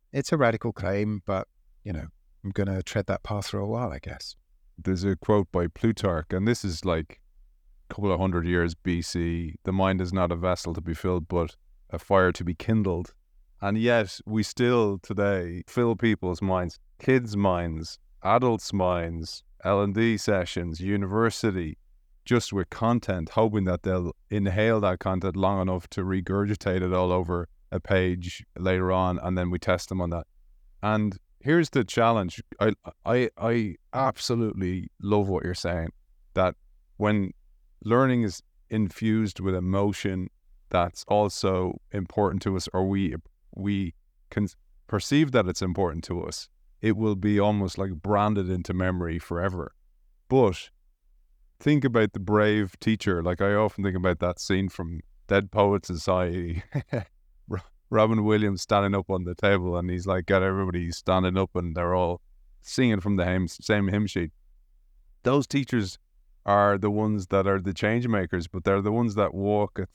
it's a radical claim but you know i'm going to tread that path for a while i guess. there's a quote by plutarch and this is like a couple of hundred years bc the mind is not a vessel to be filled but a fire to be kindled and yet we still today fill people's minds kids' minds adults' minds l&d sessions university just with content hoping that they'll inhale that content long enough to regurgitate it all over a page later on and then we test them on that. And here's the challenge. I I I absolutely love what you're saying. That when learning is infused with emotion that's also important to us, or we we can perceive that it's important to us, it will be almost like branded into memory forever. But think about the brave teacher. Like I often think about that scene from Dead Poets Society. Robin Williams standing up on the table and he's like, got everybody he's standing up and they're all singing from the same hymn sheet. Those teachers are the ones that are the change makers, but they're the ones that walk a